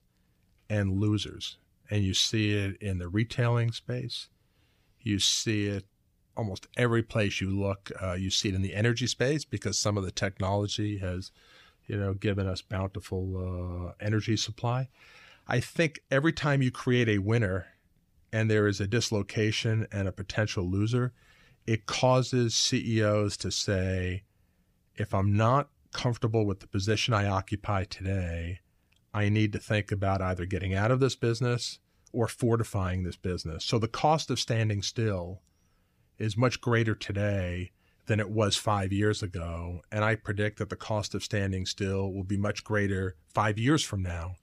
and losers and you see it in the retailing space you see it almost every place you look uh, you see it in the energy space because some of the technology has you know given us bountiful uh, energy supply i think every time you create a winner and there is a dislocation and a potential loser it causes ceos to say if i'm not comfortable with the position i occupy today I need to think about either getting out of this business or fortifying this business. So, the cost of standing still is much greater today than it was five years ago. And I predict that the cost of standing still will be much greater five years from now